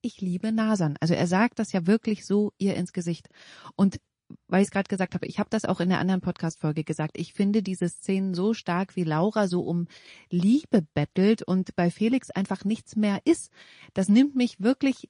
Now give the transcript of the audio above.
ich liebe Nasern. Also er sagt das ja wirklich so ihr ins Gesicht. Und. Weil hab. ich es gerade gesagt habe, ich habe das auch in der anderen Podcast-Folge gesagt. Ich finde diese Szenen so stark, wie Laura so um Liebe bettelt und bei Felix einfach nichts mehr ist. Das nimmt mich wirklich